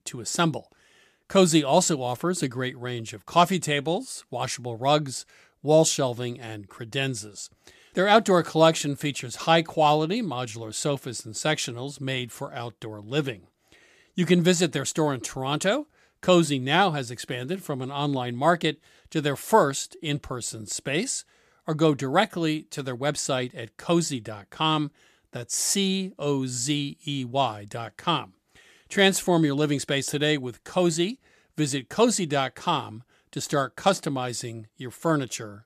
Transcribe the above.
to assemble. Cozy also offers a great range of coffee tables, washable rugs, wall shelving, and credenzas. Their outdoor collection features high quality modular sofas and sectionals made for outdoor living. You can visit their store in Toronto. Cozy now has expanded from an online market to their first in person space, or go directly to their website at cozy.com. That's c O Z E Y dot com. Transform your living space today with Cozy. Visit Cozy.com to start customizing your furniture